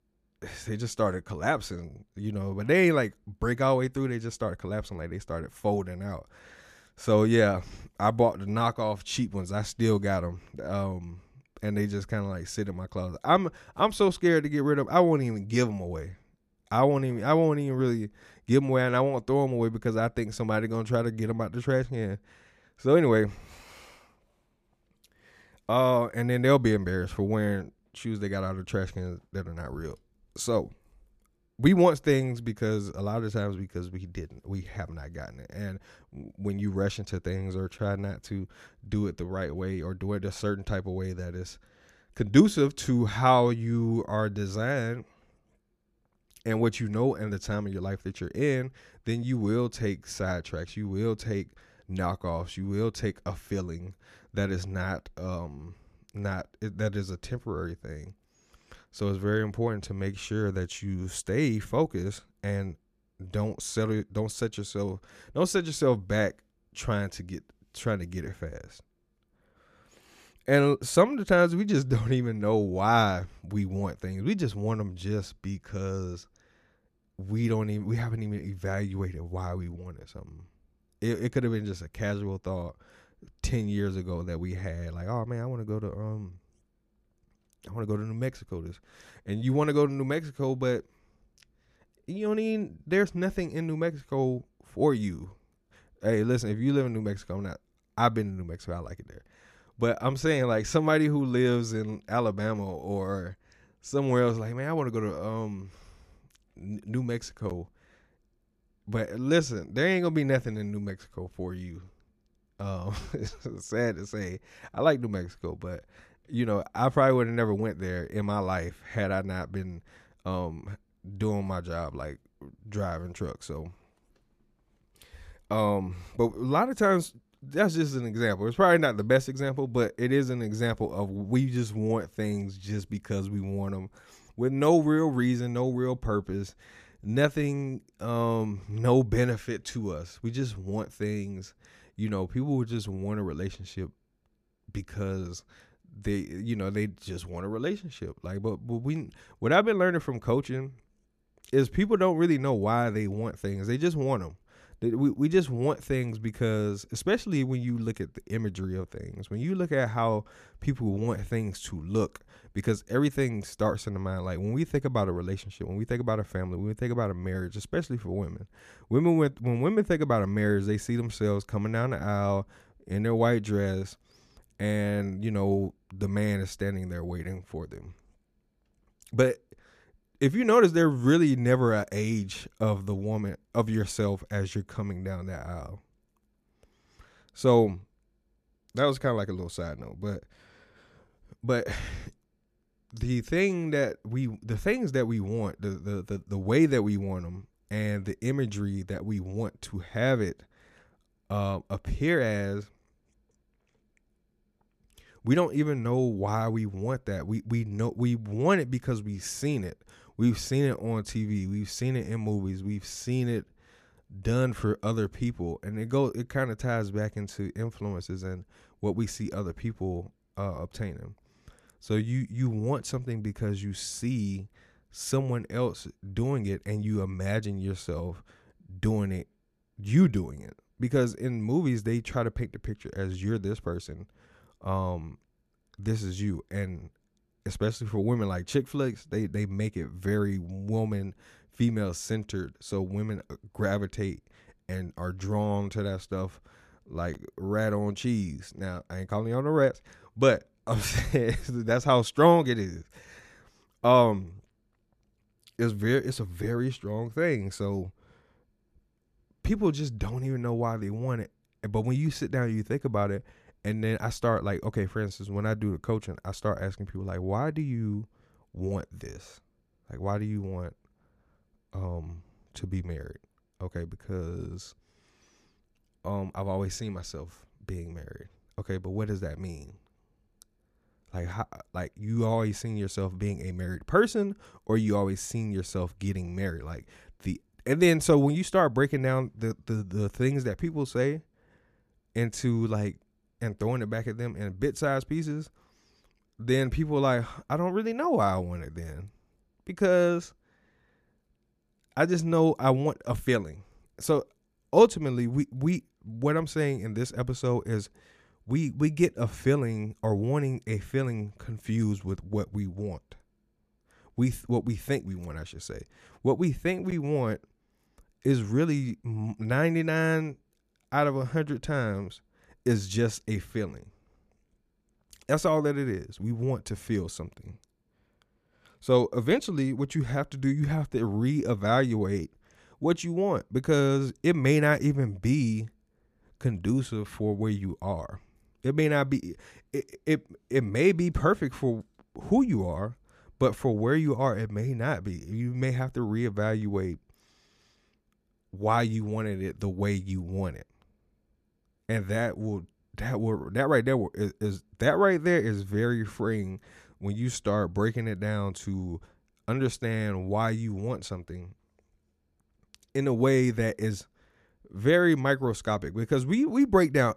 they just started collapsing, you know, but they ain't, like break all the way through. They just started collapsing. Like they started folding out. So yeah, I bought the knockoff cheap ones. I still got them. Um, and they just kind of like sit in my closet. I'm, I'm so scared to get rid of, them. I won't even give them away. I won't even I won't even really give them away, and I won't throw them away because I think somebody' gonna try to get them out the trash can, so anyway uh and then they'll be embarrassed for wearing shoes they got out of the trash can that are not real, so we want things because a lot of times because we didn't we have not gotten it, and when you rush into things or try not to do it the right way or do it a certain type of way that is conducive to how you are designed. And what you know, and the time of your life that you're in, then you will take side tracks, you will take knockoffs, you will take a feeling that is not um, not that is a temporary thing. So it's very important to make sure that you stay focused and don't settle, don't set yourself, do set yourself back trying to get trying to get it fast. And some of the times we just don't even know why we want things; we just want them just because we don't even we haven't even evaluated why we wanted something it, it could have been just a casual thought 10 years ago that we had like oh man i want to go to um i want to go to new mexico this and you want to go to new mexico but you don't mean there's nothing in new mexico for you hey listen if you live in new mexico i'm not i've been to new mexico i like it there but i'm saying like somebody who lives in alabama or somewhere else like man i want to go to um new mexico but listen there ain't gonna be nothing in new mexico for you um it's sad to say i like new mexico but you know i probably would have never went there in my life had i not been um doing my job like driving trucks so um but a lot of times that's just an example it's probably not the best example but it is an example of we just want things just because we want them with no real reason, no real purpose, nothing um no benefit to us. We just want things. You know, people just want a relationship because they you know, they just want a relationship. Like but, but we what I've been learning from coaching is people don't really know why they want things. They just want them. We, we just want things because especially when you look at the imagery of things, when you look at how people want things to look, because everything starts in the mind, like when we think about a relationship, when we think about a family, when we think about a marriage, especially for women. Women with when women think about a marriage, they see themselves coming down the aisle in their white dress and you know, the man is standing there waiting for them. But if you notice, there really never an age of the woman of yourself as you're coming down that aisle. So, that was kind of like a little side note, but, but the thing that we, the things that we want, the the the, the way that we want them, and the imagery that we want to have it uh, appear as, we don't even know why we want that. We we know we want it because we've seen it. We've seen it on TV. We've seen it in movies. We've seen it done for other people, and it go. It kind of ties back into influences and what we see other people uh, obtaining. So you you want something because you see someone else doing it, and you imagine yourself doing it. You doing it because in movies they try to paint the picture as you're this person. Um, this is you and. Especially for women like chick flicks, they they make it very woman, female centered, so women gravitate and are drawn to that stuff like rat on cheese. Now I ain't calling y'all the rats, but I'm saying, that's how strong it is. Um, it's very it's a very strong thing. So people just don't even know why they want it, but when you sit down, and you think about it. And then I start like, okay, for instance, when I do the coaching, I start asking people like, why do you want this? Like, why do you want um to be married? Okay, because um, I've always seen myself being married. Okay, but what does that mean? Like how, like you always seen yourself being a married person or you always seen yourself getting married? Like the and then so when you start breaking down the the the things that people say into like and throwing it back at them in bit-sized pieces, then people are like I don't really know why I want it. Then, because I just know I want a feeling. So ultimately, we we what I'm saying in this episode is, we we get a feeling or wanting a feeling confused with what we want. We what we think we want, I should say, what we think we want is really ninety nine out of hundred times. Is just a feeling. That's all that it is. We want to feel something. So eventually what you have to do, you have to reevaluate what you want because it may not even be conducive for where you are. It may not be it it it may be perfect for who you are, but for where you are, it may not be. You may have to reevaluate why you wanted it the way you want it. And that will, that will, that right there is, is that right there is very freeing when you start breaking it down to understand why you want something in a way that is very microscopic because we, we break down